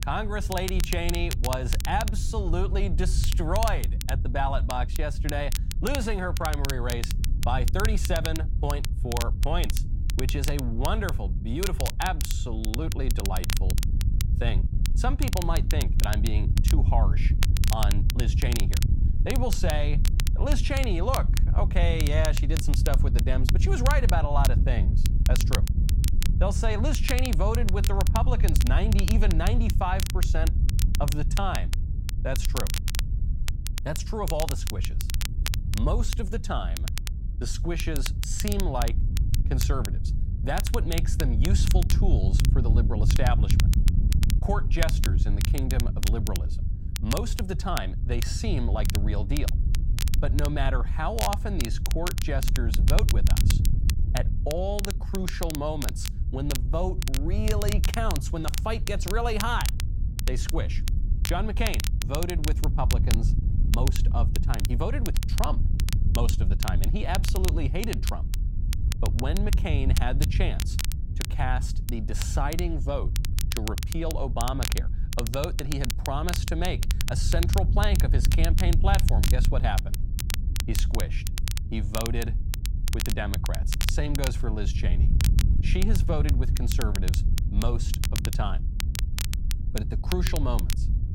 Congress Lady Cheney was absolutely destroyed at the ballot box yesterday, losing her primary race by 37.4 points, which is a wonderful, beautiful, absolutely delightful thing. Some people might think that I'm being too harsh. On Liz Cheney here. They will say, Liz Cheney, look, okay, yeah, she did some stuff with the Dems, but she was right about a lot of things. That's true. They'll say, Liz Cheney voted with the Republicans 90, even 95 percent of the time. That's true. That's true of all the squishes. Most of the time, the squishes seem like conservatives. That's what makes them useful tools for the liberal establishment. Court jesters in the kingdom of liberalism. Most of the time, they seem like the real deal. But no matter how often these court jesters vote with us, at all the crucial moments when the vote really counts, when the fight gets really hot, they squish. John McCain voted with Republicans most of the time. He voted with Trump most of the time, and he absolutely hated Trump. But when McCain had the chance to cast the deciding vote, to repeal Obamacare, a vote that he had promised to make, a central plank of his campaign platform. Guess what happened? He squished. He voted with the Democrats. Same goes for Liz Cheney. She has voted with conservatives most of the time. But at the crucial moments,